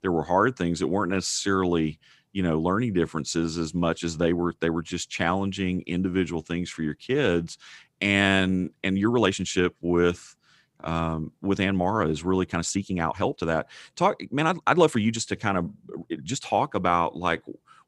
there were hard things that weren't necessarily you know learning differences as much as they were they were just challenging individual things for your kids and and your relationship with um with Ann Mara is really kind of seeking out help to that talk man I'd I'd love for you just to kind of just talk about like